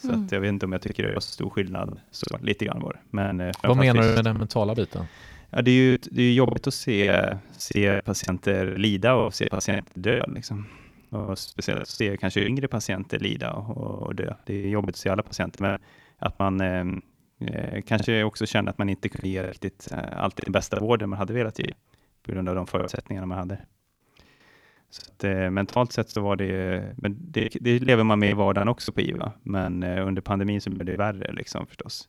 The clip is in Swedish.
så att jag vet inte om jag tycker det var så stor skillnad. så lite grann men, eh, fram Vad framför menar du just... med den mentala biten? Ja, det, är ju, det är ju jobbigt att se, se patienter lida och se patienter dö, liksom. och speciellt att se kanske yngre patienter lida och, och dö. Det är jobbigt att se alla patienter, men att man eh, kanske också kände att man inte kunde ge riktigt alltid den bästa vården man hade velat ge, på grund av de förutsättningarna man hade. Så att eh, mentalt sett så var det ju, men det, det lever man med i vardagen också på IVA. Men eh, under pandemin så blev det ju värre liksom förstås.